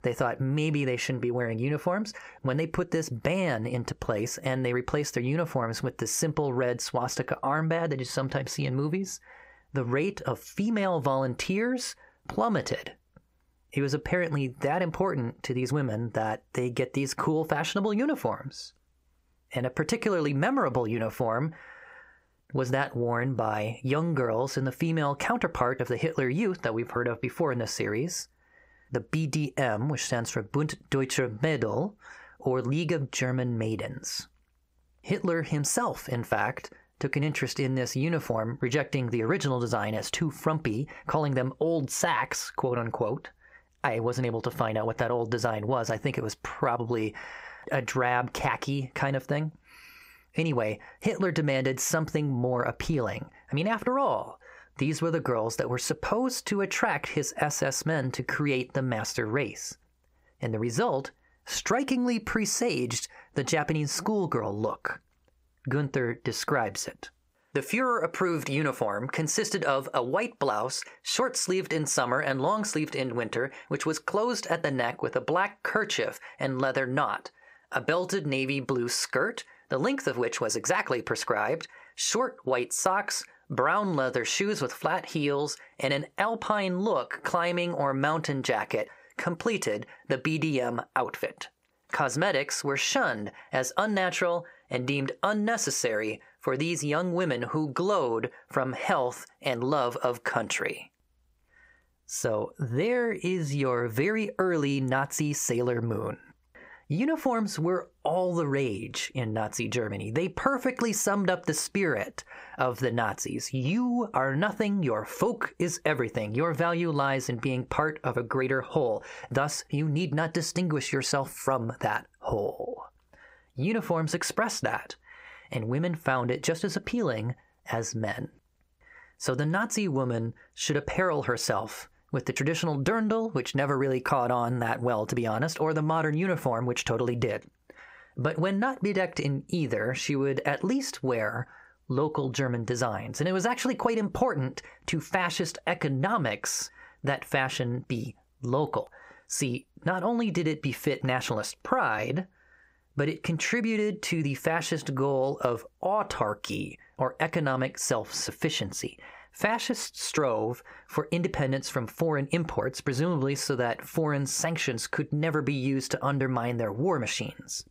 they thought maybe they shouldn't be wearing uniforms. When they put this ban into place and they replaced their uniforms with the simple red swastika armband that you sometimes see in movies, the rate of female volunteers plummeted it was apparently that important to these women that they get these cool, fashionable uniforms. and a particularly memorable uniform was that worn by young girls in the female counterpart of the hitler youth that we've heard of before in this series, the bdm, which stands for bund deutsche medel, or league of german maidens. hitler himself, in fact, took an interest in this uniform, rejecting the original design as too frumpy, calling them "old sacks," quote unquote. I wasn't able to find out what that old design was. I think it was probably a drab, khaki kind of thing. Anyway, Hitler demanded something more appealing. I mean, after all, these were the girls that were supposed to attract his SS men to create the master race. And the result strikingly presaged the Japanese schoolgirl look. Gunther describes it. The Fuhrer approved uniform consisted of a white blouse, short sleeved in summer and long sleeved in winter, which was closed at the neck with a black kerchief and leather knot, a belted navy blue skirt, the length of which was exactly prescribed, short white socks, brown leather shoes with flat heels, and an alpine look climbing or mountain jacket completed the BDM outfit. Cosmetics were shunned as unnatural and deemed unnecessary. For these young women who glowed from health and love of country. So, there is your very early Nazi sailor moon. Uniforms were all the rage in Nazi Germany. They perfectly summed up the spirit of the Nazis. You are nothing, your folk is everything. Your value lies in being part of a greater whole. Thus, you need not distinguish yourself from that whole. Uniforms express that. And women found it just as appealing as men. So the Nazi woman should apparel herself with the traditional dirndl, which never really caught on that well, to be honest, or the modern uniform, which totally did. But when not bedecked in either, she would at least wear local German designs. And it was actually quite important to fascist economics that fashion be local. See, not only did it befit nationalist pride, but it contributed to the fascist goal of autarky, or economic self sufficiency. Fascists strove for independence from foreign imports, presumably so that foreign sanctions could never be used to undermine their war machines.